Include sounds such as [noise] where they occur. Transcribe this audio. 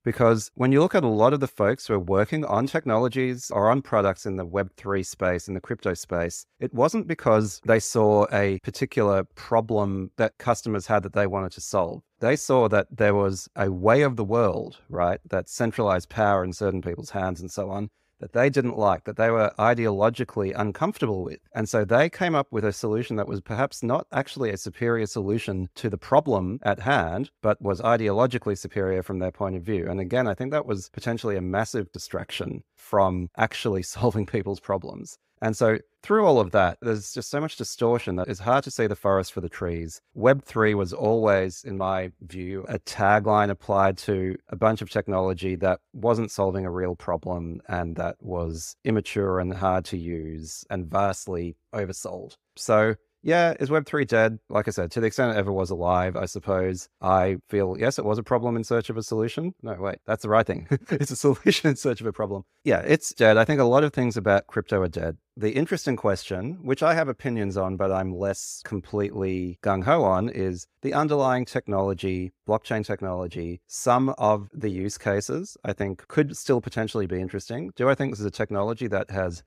Because when you look at a lot of the folks who are working on technologies or on products in the Web3 space, in the crypto space, it wasn't because they saw a particular problem that customers had that they wanted to solve. They saw that there was a way of the world, right, that centralized power in certain people's hands and so on. That they didn't like, that they were ideologically uncomfortable with. And so they came up with a solution that was perhaps not actually a superior solution to the problem at hand, but was ideologically superior from their point of view. And again, I think that was potentially a massive distraction from actually solving people's problems. And so, through all of that, there's just so much distortion that it's hard to see the forest for the trees. Web3 was always, in my view, a tagline applied to a bunch of technology that wasn't solving a real problem and that was immature and hard to use and vastly oversold. So, yeah, is Web3 dead? Like I said, to the extent it ever was alive, I suppose. I feel, yes, it was a problem in search of a solution. No, wait, that's the right thing. [laughs] it's a solution in search of a problem. Yeah, it's dead. I think a lot of things about crypto are dead. The interesting question, which I have opinions on, but I'm less completely gung ho on, is the underlying technology, blockchain technology, some of the use cases, I think could still potentially be interesting. Do I think this is a technology that has